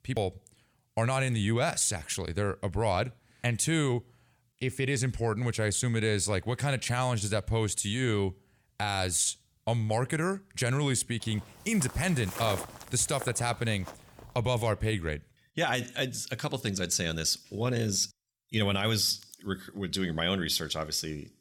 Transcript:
people are not in the US, actually. They're abroad. And two, if it is important, which I assume it is, like, what kind of challenge does that pose to you? As a marketer, generally speaking, independent of the stuff that's happening above our pay grade. Yeah, I, I, a couple of things I'd say on this. One is, you know, when I was rec- doing my own research, obviously